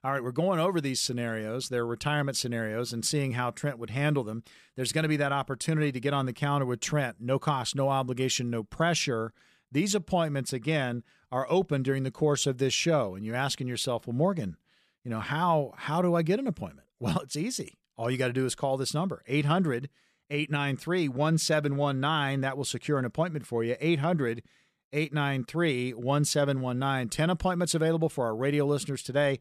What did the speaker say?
All right, we're going over these scenarios, their retirement scenarios and seeing how Trent would handle them. There's going to be that opportunity to get on the counter with Trent, no cost, no obligation, no pressure. These appointments again are open during the course of this show and you're asking yourself, "Well, Morgan, you know, how how do I get an appointment?" Well, it's easy. All you got to do is call this number, 800-893-1719. That will secure an appointment for you. 800- 893 1719. 10 appointments available for our radio listeners today.